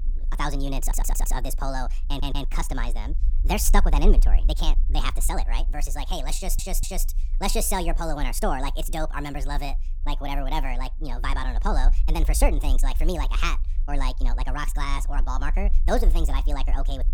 a thousand units of this polo and customize them. They're stuck with that inventory. They can't, they have to sell it, right? Versus like, hey, let's just, let's just sell your polo in our store. Like it's dope. Our members love it. Like, whatever, whatever. Like, you know, vibe out on a polo. And then for certain things, like for me, like a hat or like, you know, like a rock's glass or a ball marker, those are the things that I feel like are okay with